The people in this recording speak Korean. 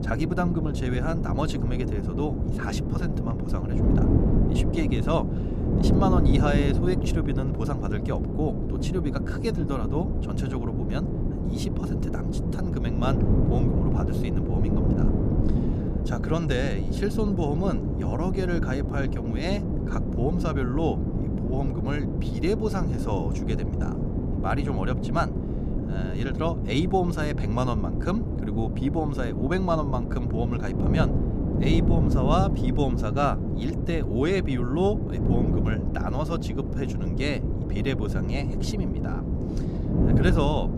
자기부담금을 제외한 나머지 금액에 대해서도 40%만 보상을 해줍니다. 쉽게 얘기해서 10만 원 이하의 소액 치료비는 보상받을 게 없고, 또 치료비가 크게 들더라도 전체적으로 보면 한20% 남짓한 금액만 보험금으로 받을 수 있는 보험인 겁니다. 자, 그런데 이 실손보험은 여러 개를 가입할 경우에 각 보험사별로 보험금을 비례보상해서 주게 됩니다. 말이 좀 어렵지만, 예를 들어 A보험사에 100만 원만큼, 그리고 B보험사에 500만 원만큼 보험을 가입하면 A 보험사와 B 보험사가 1대5의 비율로 보험금을 나눠서 지급해 주는 게이 비례보상의 핵심입니다. 그래서